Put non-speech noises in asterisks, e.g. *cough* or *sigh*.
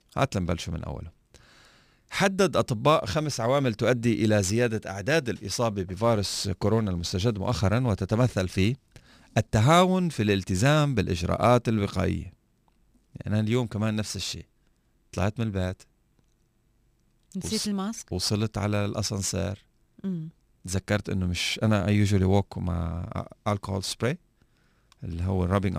هات آه من اوله حدد اطباء خمس عوامل تؤدي الى زياده اعداد الاصابه بفيروس كورونا المستجد مؤخرا وتتمثل في التهاون في الالتزام بالاجراءات الوقائيه يعني انا اليوم كمان نفس الشيء طلعت من البيت نسيت الماسك وصلت على الاسانسير تذكرت *applause* انه مش انا اي يوجوالي ووك مع alcohol سبراي اللي هو الرابينج